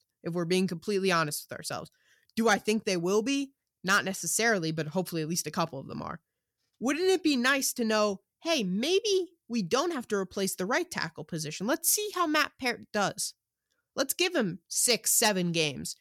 If we're being completely honest with ourselves, do I think they will be? Not necessarily, but hopefully, at least a couple of them are. Wouldn't it be nice to know hey, maybe we don't have to replace the right tackle position? Let's see how Matt Pert does. Let's give him six, seven games.